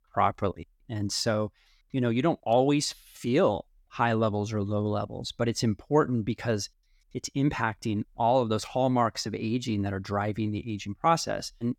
properly. And so, you know, you don't always feel high levels or low levels, but it's important because it's impacting all of those hallmarks of aging that are driving the aging process. And,